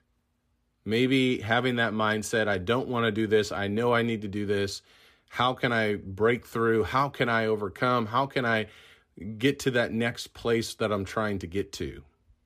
Maybe having that mindset I don't want to do this. I know I need to do this. How can I break through? How can I overcome? How can I get to that next place that I'm trying to get to?